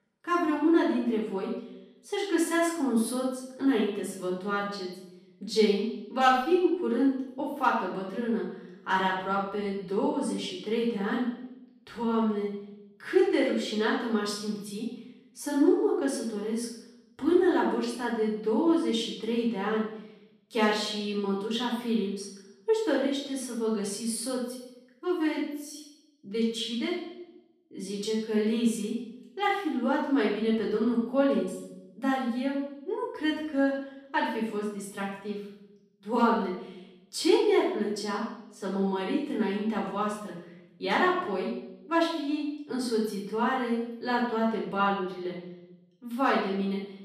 ca vreuna dintre voi să-și găsească un soț înainte să vă întoarceți. Jane va fi în curând o fată bătrână. Are aproape 23 de ani. Doamne, cât de rușinată m-aș simți să nu mă căsătoresc până la vârsta de 23 de ani! Chiar și mătușa Phillips. Își dorește să vă găsiți soți. Vă veți decide? Zice că Lizzy l-ar fi luat mai bine pe domnul Collins, dar eu nu cred că ar fi fost distractiv. Doamne, ce mi-ar plăcea să mă mărit înaintea voastră, iar apoi v-aș fi însoțitoare la toate balurile. Vai de mine,